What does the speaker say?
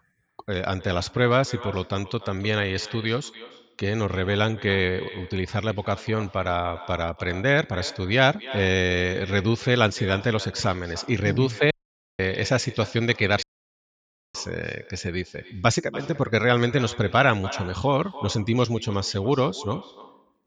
eh, ante las pruebas y por lo tanto también hay estudios que nos revelan que utilizar la evocación para, para aprender, para estudiar, eh, reduce la ansiedad ante los exámenes y reduce eh, esa situación de quedarse se, que se dice. Básicamente porque realmente nos prepara mucho mejor, nos sentimos mucho más seguros, ¿no?